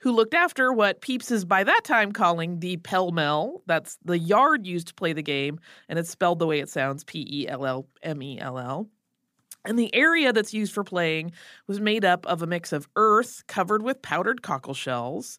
who looked after what Pepys is by that time calling the Pell Mell. That's the yard used to play the game, and it's spelled the way it sounds P E L L M E L L. And the area that's used for playing was made up of a mix of earth covered with powdered cockle shells.